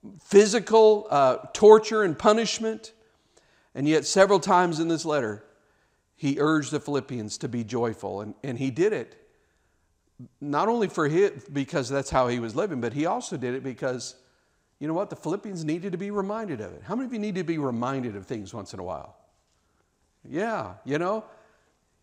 physical uh, torture and punishment and yet several times in this letter he urged the philippians to be joyful and, and he did it not only for him because that's how he was living but he also did it because you know what the philippians needed to be reminded of it how many of you need to be reminded of things once in a while yeah you know